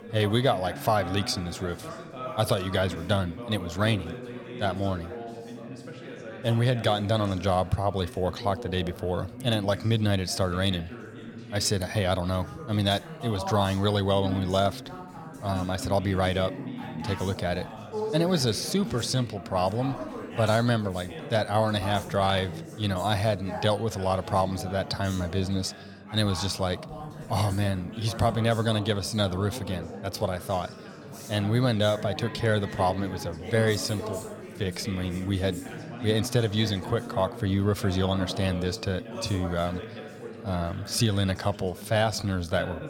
hey, we got like five leaks in this roof. I thought you guys were done, and it was raining that morning. And we had gotten done on the job probably 4 o'clock the day before, and at like midnight, it started raining. I said, "Hey, I don't know. I mean, that it was drying really well when we left." Um, I said, "I'll be right up, and we'll take a look at it." And it was a super simple problem, but I remember like that hour and a half drive. You know, I hadn't dealt with a lot of problems at that time in my business, and it was just like, "Oh man, he's probably never going to give us another roof again." That's what I thought. And we went up. I took care of the problem. It was a very simple fix. I mean, we had we instead of using quick caulk for you roofers, you'll understand this to to. Um, um, seal in a couple fasteners that were